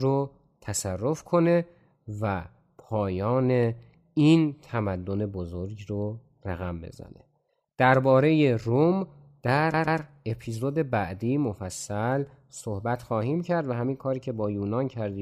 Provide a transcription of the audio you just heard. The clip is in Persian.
رو تصرف کنه و پایان این تمدن بزرگ رو رقم بزنه درباره روم در اپیزود بعدی مفصل صحبت خواهیم کرد و همین کاری که با یونان